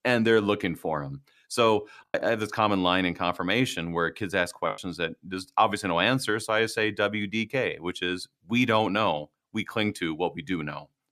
and they're looking for him. So I have this common line in confirmation where kids ask questions that there's obviously no answer. So I say WDK, which is we don't know. We cling to what we do know.